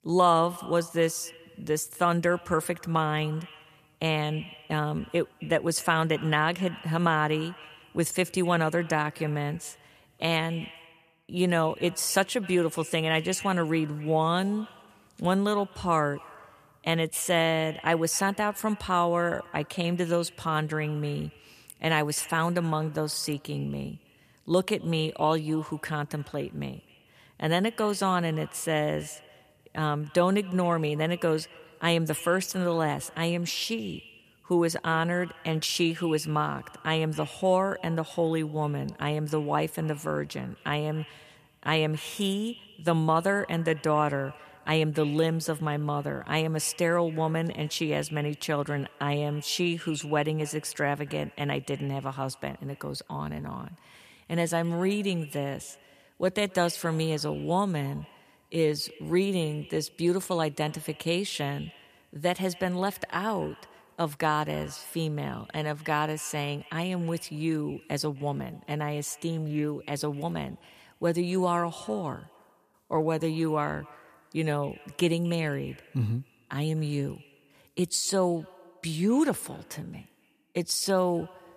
love was this this thunder perfect mind, and um, it, that was found at Nag Hammadi with fifty one other documents, and you know it's such a beautiful thing. And I just want to read one one little part, and it said, "I was sent out from power. I came to those pondering me, and I was found among those seeking me." look at me all you who contemplate me and then it goes on and it says um, don't ignore me and then it goes i am the first and the last i am she who is honored and she who is mocked i am the whore and the holy woman i am the wife and the virgin i am i am he the mother and the daughter i am the limbs of my mother i am a sterile woman and she has many children i am she whose wedding is extravagant and i didn't have a husband and it goes on and on And as I'm reading this, what that does for me as a woman is reading this beautiful identification that has been left out of God as female and of God as saying, I am with you as a woman and I esteem you as a woman. Whether you are a whore or whether you are, you know, getting married, Mm -hmm. I am you. It's so beautiful to me, it's so